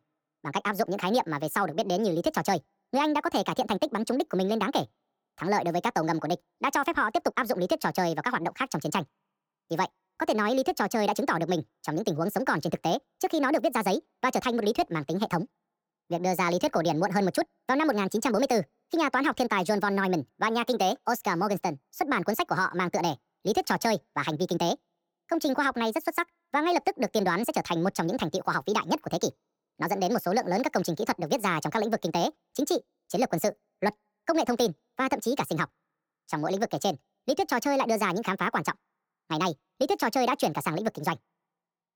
bằng cách áp dụng những khái niệm mà về sau được biết đến như lý thuyết trò chơi người anh đã có thể cải thiện thành tích bắn trúng đích của mình lên đáng kể thắng lợi đối với các tàu ngầm của địch đã cho phép họ tiếp tục áp dụng lý thuyết trò chơi vào các hoạt động khác trong chiến tranh như vậy có thể nói lý thuyết trò chơi đã chứng tỏ được mình trong những tình huống sống còn trên thực tế trước khi nó được viết ra giấy và trở thành một lý thuyết mang tính hệ thống. Việc đưa ra lý thuyết cổ điển muộn hơn một chút, vào năm 1944, khi nhà toán học thiên tài John von Neumann và nhà kinh tế Oscar Morgenstern xuất bản cuốn sách của họ mang tựa đề Lý thuyết trò chơi và hành vi kinh tế. Công trình khoa học này rất xuất sắc và ngay lập tức được tiên đoán sẽ trở thành một trong những thành tựu khoa học vĩ đại nhất của thế kỷ. Nó dẫn đến một số lượng lớn các công trình kỹ thuật được viết ra trong các lĩnh vực kinh tế, chính trị, chiến lược quân sự, luật, công nghệ thông tin và thậm chí cả sinh học. Trong mỗi lĩnh vực kể trên, lý thuyết trò chơi lại đưa ra những khám phá quan trọng. Ngày nay, lý thuyết trò chơi đã chuyển cả sang lĩnh vực kinh doanh.